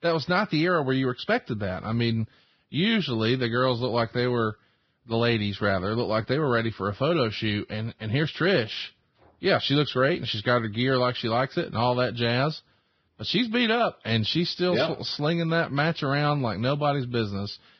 that was not the era where you expected that I mean. Usually, the girls look like they were, the ladies rather, look like they were ready for a photo shoot. And, and here's Trish. Yeah, she looks great and she's got her gear like she likes it and all that jazz. But she's beat up and she's still yep. sl- slinging that match around like nobody's business.